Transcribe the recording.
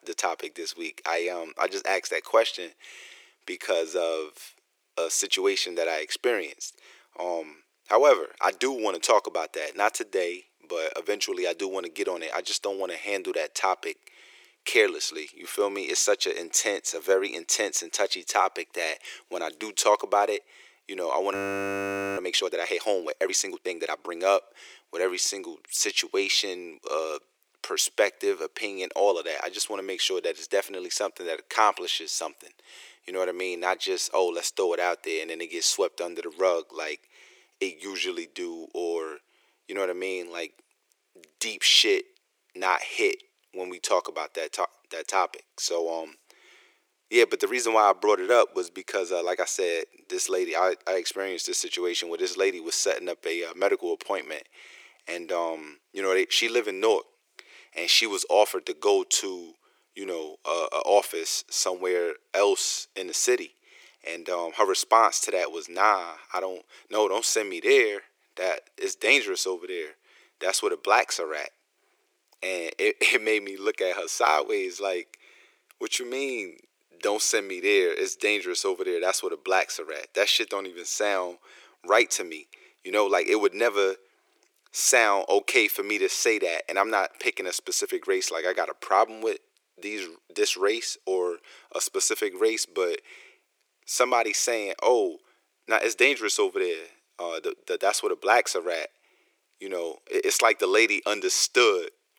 the topic this week. I um I just asked that question because of a situation that I experienced. Um, however, I do want to talk about that. Not today, but eventually, I do want to get on it. I just don't want to handle that topic carelessly you feel me it's such an intense a very intense and touchy topic that when I do talk about it you know I want to make sure that I hit home with every single thing that I bring up with every single situation uh perspective opinion all of that I just want to make sure that it's definitely something that accomplishes something you know what I mean not just oh let's throw it out there and then it gets swept under the rug like it usually do or you know what I mean like deep shit not hit when we talk about that to- that topic So, um, yeah, but the reason why I brought it up Was because, uh, like I said, this lady I, I experienced this situation where this lady Was setting up a, a medical appointment And, um, you know, they, she live in Newark And she was offered to go to, you know An office somewhere else in the city And um, her response to that was Nah, I don't, no, don't send me there That is dangerous over there That's where the blacks are at and it, it made me look at her sideways, like, what you mean? Don't send me there. It's dangerous over there. That's where the blacks are at. That shit don't even sound right to me. You know, like it would never sound okay for me to say that. And I'm not picking a specific race. Like I got a problem with these, this race or a specific race. But somebody saying, oh, no, it's dangerous over there. Uh, the, the, That's where the blacks are at. You know, it, it's like the lady understood.